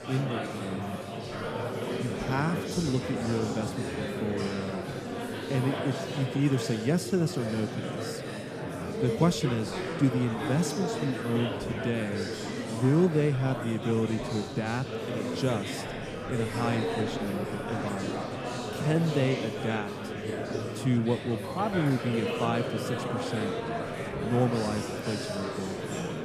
in retirement, you have to look at your investment portfolio and it, it's you can either say yes to this or no to this. The question is, do the investments you own today, will they have the ability to adapt and adjust in a high inflationary env- environment? can they adapt to what will probably be a 5 to 6 percent normalized inflation rate going forward?